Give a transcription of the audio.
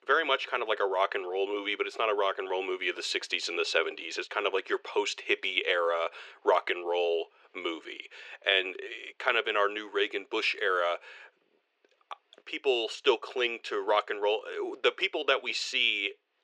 very much kind of like a rock and roll movie, but it's not a rock and roll movie of the 60s and the 70s. It's kind of like your post hippie era rock and roll movie. And kind of in our new Reagan Bush era, people still cling to rock and roll. The people that we see